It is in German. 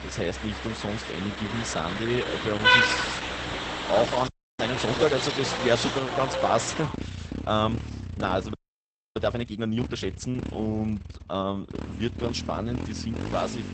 das heißt nicht umsonst, any given Sunday. Bei uns ist auch an einem Sonntag, ja. also, das wäre sogar ganz passend. Ähm, Na, also, man darf einen Gegner nie unterschätzen und ähm, wird ganz spannend. Die sind quasi